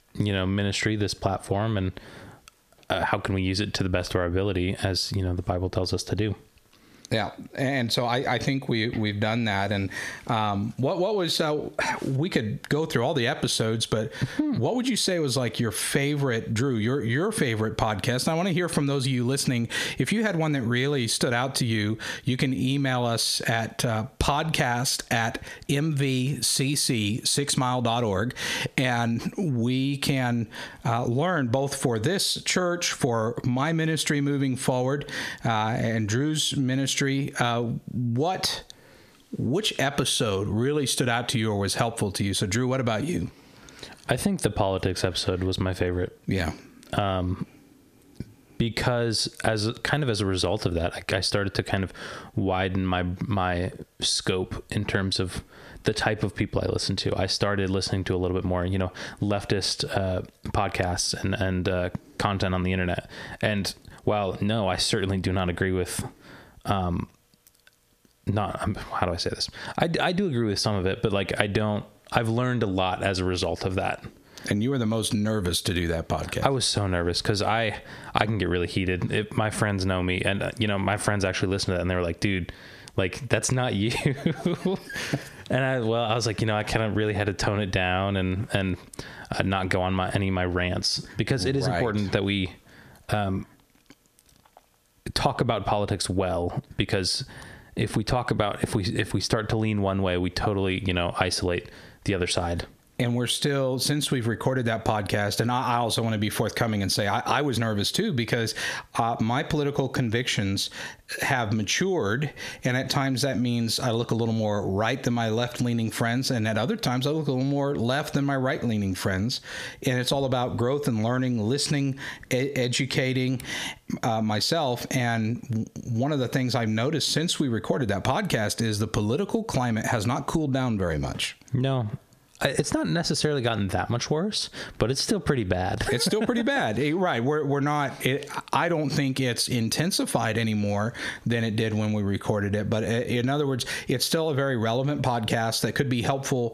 um, you know, ministry, this platform, and uh, how can we use it to the best of our ability, as you know the Bible tells us to do. Yeah, and so I, I think we we've done that. And um, what what was so uh, we could go through all the episodes, but mm-hmm. what would you say was like your favorite, Drew? Your your favorite podcast? And I want to hear from those of you listening. If you had one that really stood out to you, you can email us at uh, podcast at mvcc sixmile dot and we can. Uh, learn both for this church, for my ministry moving forward, uh, and Drew's ministry. Uh, what, which episode really stood out to you or was helpful to you? So, Drew, what about you? I think the politics episode was my favorite. Yeah, um, because as kind of as a result of that, I, I started to kind of widen my my scope in terms of. The type of people I listen to, I started listening to a little bit more, you know, leftist uh, podcasts and and uh, content on the internet. And well, no, I certainly do not agree with, um, not um, how do I say this? I, I do agree with some of it, but like I don't. I've learned a lot as a result of that. And you were the most nervous to do that podcast. I was so nervous because I I can get really heated. If my friends know me, and you know, my friends actually listened to that and they were like, "Dude, like that's not you." And I, well, I was like, you know, I kind of really had to tone it down and, and uh, not go on my, any of my rants because it is right. important that we, um, talk about politics well, because if we talk about, if we, if we start to lean one way, we totally, you know, isolate the other side. And we're still, since we've recorded that podcast. And I, I also want to be forthcoming and say, I, I was nervous too, because, uh, my political convictions. Have matured. And at times that means I look a little more right than my left leaning friends. And at other times I look a little more left than my right leaning friends. And it's all about growth and learning, listening, e- educating uh, myself. And one of the things I've noticed since we recorded that podcast is the political climate has not cooled down very much. No, it's not necessarily gotten that much worse, but it's still pretty bad. It's still pretty bad. It, right. We're, we're not. It, I don't think it's intensified any more than it did when we recorded it. But in other words, it's still a very relevant podcast that could be helpful